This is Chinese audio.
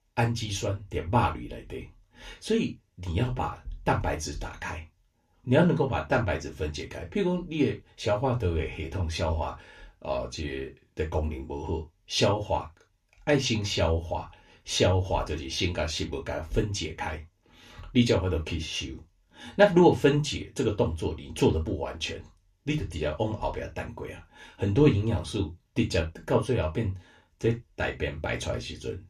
氨基酸、的伴侣来的，所以你要把蛋白质打开，你要能够把蛋白质分解开。譬如說你的消化道的黑统消化哦，这的功能不好，消化，爱心消化。消化就是先肝细胞肝分解开，你叫它都吸收。那如果分解这个动作你做的不完全，你的底下往后不要耽啊！很多营养素底下搞最后变在大变白出来的时阵